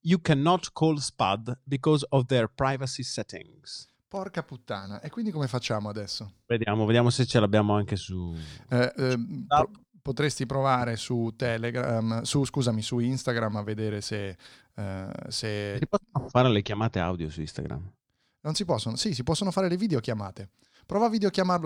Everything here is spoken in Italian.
you cannot call SPAD because of their privacy settings. Porca puttana. E quindi come facciamo adesso? Vediamo, vediamo se ce l'abbiamo anche su... Eh, ehm, ah. po- potresti provare su Telegram, su, scusami, su Instagram a vedere se, uh, se... Si possono fare le chiamate audio su Instagram? Non si possono. Sì, si possono fare le videochiamate. Prova a